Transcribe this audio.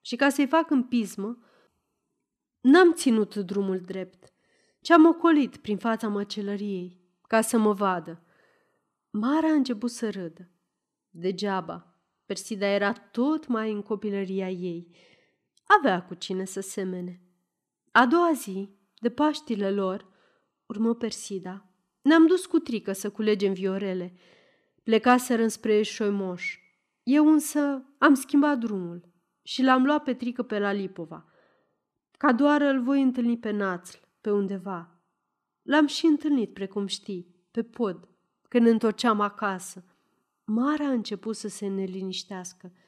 și ca să-i fac în pismă, n-am ținut drumul drept, ce am ocolit prin fața măcelăriei ca să mă vadă. Mara a început să râdă. Degeaba, Persida era tot mai în copilăria ei. Avea cu cine să semene. A doua zi, de paștile lor, urmă Persida. Ne-am dus cu trică să culegem viorele. Plecaser înspre șoimoși. Eu însă am schimbat drumul și l-am luat pe trică pe la Lipova. Ca doar îl voi întâlni pe națl, pe undeva, l-am și întâlnit, precum știi, pe pod, când ne întorceam acasă. Marea a început să se neliniștească.